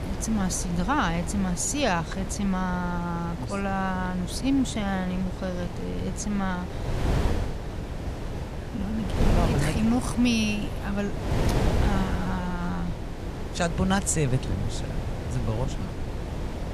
שה... הסדרה, עצם השיח, עצם כל הנושאים שאני מוכרת, עצם ה... לא נגיד לא נגיד חינוך מ... אבל... כשאת בונה צוות, למשל, זה בראש לך?